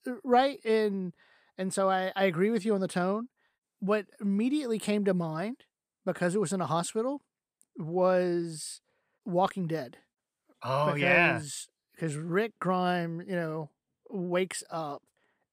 right? And and so I I agree with you on the tone. What immediately came to mind because it was in a hospital was Walking Dead. Oh yeah. Because Rick Grime, you know, wakes up